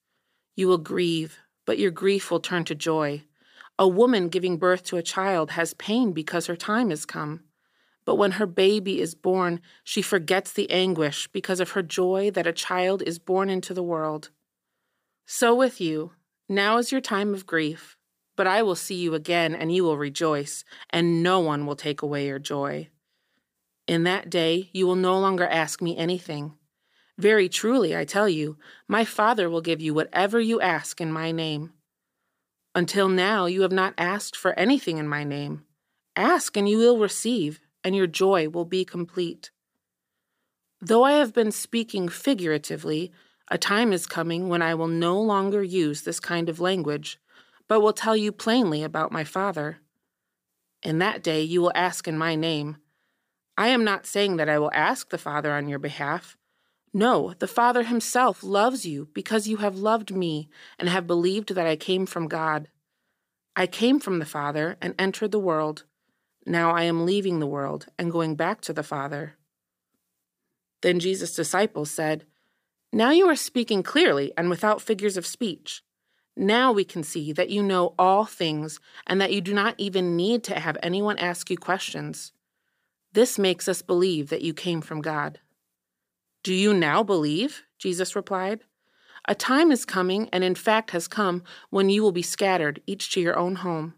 You will grieve, but your grief will turn to joy. A woman giving birth to a child has pain because her time has come. But when her baby is born, she forgets the anguish because of her joy that a child is born into the world. So with you, now is your time of grief, but I will see you again, and you will rejoice, and no one will take away your joy. In that day, you will no longer ask me anything. Very truly, I tell you, my Father will give you whatever you ask in my name. Until now, you have not asked for anything in my name. Ask, and you will receive. And your joy will be complete. Though I have been speaking figuratively, a time is coming when I will no longer use this kind of language, but will tell you plainly about my Father. In that day, you will ask in my name. I am not saying that I will ask the Father on your behalf. No, the Father himself loves you because you have loved me and have believed that I came from God. I came from the Father and entered the world. Now I am leaving the world and going back to the Father. Then Jesus' disciples said, Now you are speaking clearly and without figures of speech. Now we can see that you know all things and that you do not even need to have anyone ask you questions. This makes us believe that you came from God. Do you now believe? Jesus replied. A time is coming, and in fact has come, when you will be scattered each to your own home.